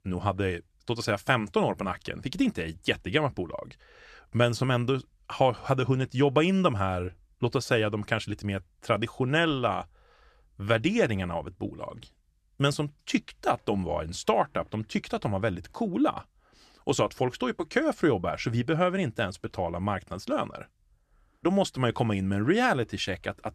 nu hade låt oss säga 15 år på nacken, vilket inte är ett jättegammalt bolag, men som ändå hade hunnit jobba in de här, låt oss säga de kanske lite mer traditionella värderingarna av ett bolag, men som tyckte att de var en startup. De tyckte att de var väldigt coola och sa att folk står ju på kö för att jobba här, så vi behöver inte ens betala marknadslöner. Då måste man ju komma in med en reality check att,